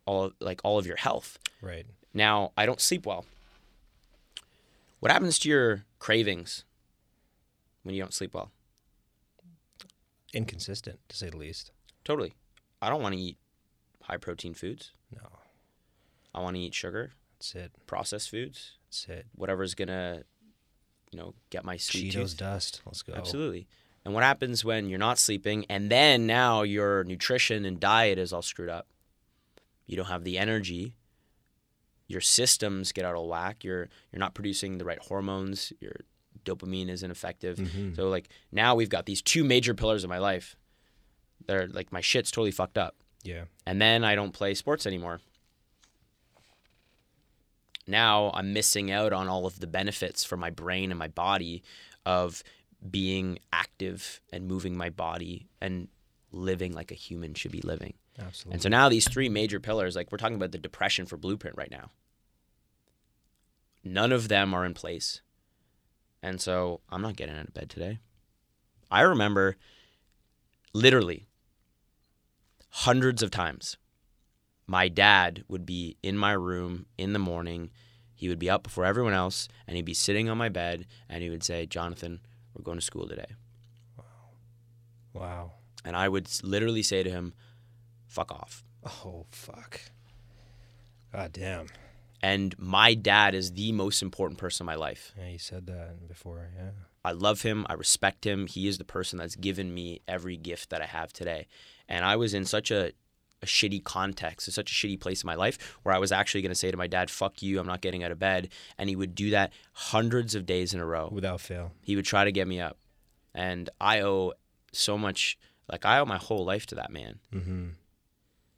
all like all of your health. Right now, I don't sleep well. What happens to your cravings when you don't sleep well? Inconsistent to say the least. Totally. I don't want to eat high protein foods. No. I want to eat sugar. That's it. Processed foods. That's it. Whatever's gonna you know, get my sweet. Cheeto's tooth. dust. Let's go. Absolutely. And what happens when you're not sleeping and then now your nutrition and diet is all screwed up? You don't have the energy. Your systems get out of whack. You're, you're not producing the right hormones. Your dopamine isn't effective. Mm-hmm. So, like, now we've got these two major pillars of my life. They're like, my shit's totally fucked up. Yeah. And then I don't play sports anymore. Now I'm missing out on all of the benefits for my brain and my body of being active and moving my body and living like a human should be living absolutely. and so now these three major pillars like we're talking about the depression for blueprint right now none of them are in place and so i'm not getting out of bed today. i remember literally hundreds of times my dad would be in my room in the morning he would be up before everyone else and he'd be sitting on my bed and he would say jonathan we're going to school today wow wow. and i would literally say to him. Fuck off. Oh, fuck. God damn. And my dad is the most important person in my life. Yeah, he said that before, yeah. I love him. I respect him. He is the person that's given me every gift that I have today. And I was in such a, a shitty context, such a shitty place in my life, where I was actually going to say to my dad, fuck you, I'm not getting out of bed. And he would do that hundreds of days in a row. Without fail. He would try to get me up. And I owe so much. Like, I owe my whole life to that man. Mm-hmm.